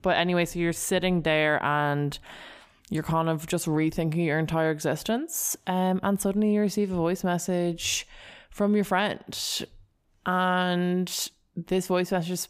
But anyway, so you're sitting there and you're kind of just rethinking your entire existence um, and suddenly you receive a voice message from your friend and this voice message